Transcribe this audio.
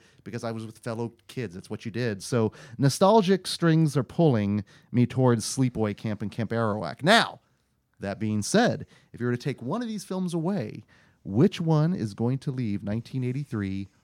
because I was with fellow kids. That's what you did. So nostalgic strings are pulling me towards sleepaway camp and Camp Arawak. Now, that being said, if you were to take one of these films away, which one is going to leave